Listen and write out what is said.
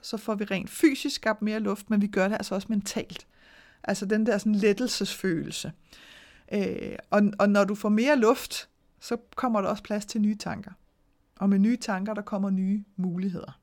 så får vi rent fysisk skabt mere luft, men vi gør det altså også mentalt. Altså den der sådan lettelsesfølelse. Øh, og, og når du får mere luft, så kommer der også plads til nye tanker. Og med nye tanker, der kommer nye muligheder.